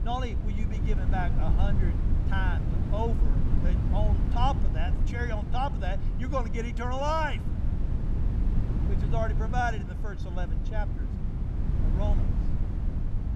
Not only will you be given back a hundred times over, but on top of that, the cherry on top of that, you're gonna get eternal life. Which is already provided in the first 11 chapters of Romans.